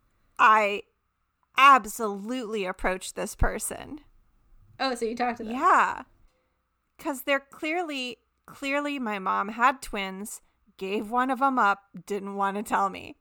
i absolutely approach this person. Oh, so you talked to them? Yeah. Cuz they're clearly clearly my mom had twins, gave one of them up, didn't want to tell me,